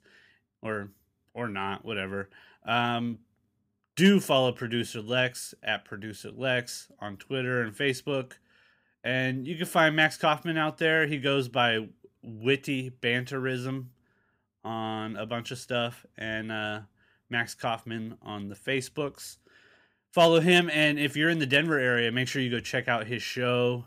or or not, whatever. Um, do follow producer Lex at producer Lex on Twitter and Facebook. And you can find Max Kaufman out there. He goes by Witty Banterism on a bunch of stuff. And uh, Max Kaufman on the Facebooks. Follow him. And if you're in the Denver area, make sure you go check out his show